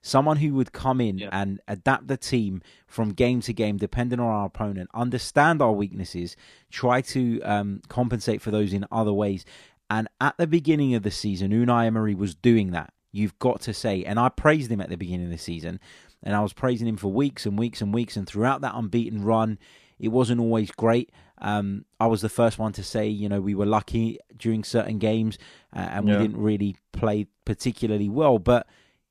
Someone who would come in yeah. and adapt the team from game to game, depending on our opponent, understand our weaknesses, try to um, compensate for those in other ways. And at the beginning of the season, Unai Emery was doing that. You've got to say, and I praised him at the beginning of the season. And I was praising him for weeks and weeks and weeks. And throughout that unbeaten run, it wasn't always great. Um, I was the first one to say, you know, we were lucky during certain games uh, and yeah. we didn't really play particularly well. But